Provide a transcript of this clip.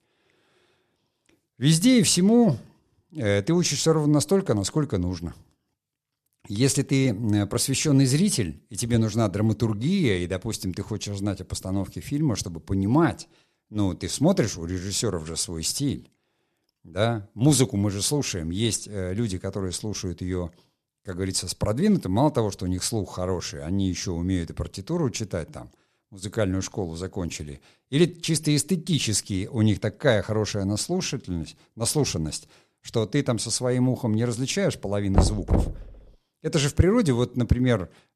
Везде и всему ты учишься ровно настолько, насколько нужно. Если ты просвещенный зритель, и тебе нужна драматургия, и, допустим, ты хочешь знать о постановке фильма, чтобы понимать, ну, ты смотришь у режиссеров же свой стиль, да? Музыку мы же слушаем. Есть э, люди, которые слушают ее, как говорится, с продвинутым. Мало того, что у них слух хороший, они еще умеют и партитуру читать, там, музыкальную школу закончили. Или чисто эстетически у них такая хорошая наслушательность, наслушанность, что ты там со своим ухом не различаешь половины звуков. Это же в природе вот, например, э,